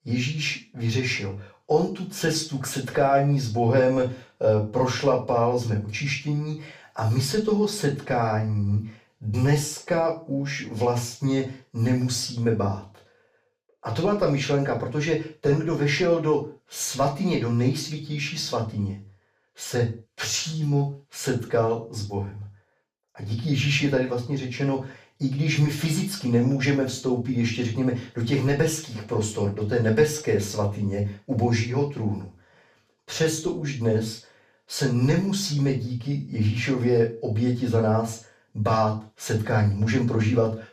Ježíš vyřešil. On tu cestu k setkání s Bohem prošlapal, jsme očištění a my se toho setkání dneska už vlastně nemusíme bát. A to byla ta myšlenka, protože ten, kdo vešel do svatyně, do nejsvětější svatyně, se přímo setkal s Bohem. A díky Ježíši je tady vlastně řečeno, i když my fyzicky nemůžeme vstoupit ještě, řekněme, do těch nebeských prostor, do té nebeské svatyně u božího trůnu. Přesto už dnes se nemusíme díky Ježíšově oběti za nás bát setkání. Můžeme prožívat